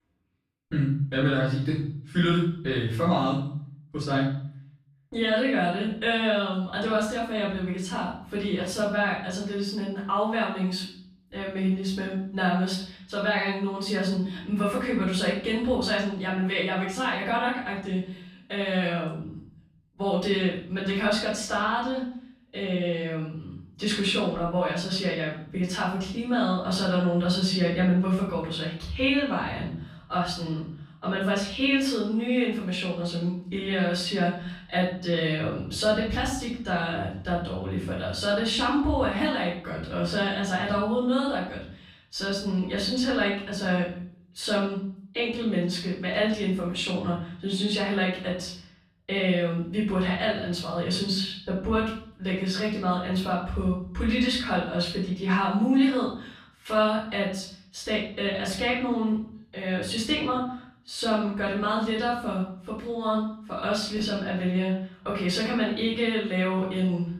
Hmm. Hvad med det, har jeg det? Fylder det Æh, for meget? Hos dig. Ja, det gør det. Øhm, og det var også derfor, at jeg blev vegetar, fordi altså altså det er sådan en afvævningsmekanisme øh, nærmest. Så hver gang nogen siger sådan, hvorfor køber du så ikke genbrug, så er jeg sådan, jamen, jeg er vegetar, jeg gør nok agtigt. det. Øhm, hvor det, men det kan også godt starte øhm, diskussioner, hvor jeg så siger, jeg er vegetar for klimaet, og så er der nogen der så siger, jamen, hvorfor går du så ikke hele vejen og sådan og man får faktisk hele tiden nye informationer, som Ilja også siger, at øh, så er det plastik der der er dårligt for dig, så er det shampoo er heller ikke godt, og så altså, er der overhovedet noget der er godt? Så sådan, jeg synes heller ikke altså som enkel menneske med alle de informationer så synes jeg heller ikke at øh, vi burde have alt ansvaret. Jeg synes der burde lægges rigtig meget ansvar på politisk hold også, fordi de har mulighed for at, sta- øh, at skabe nogle øh, systemer som gør det meget lettere for forbrugeren, for os ligesom at vælge, okay, så kan man ikke lave en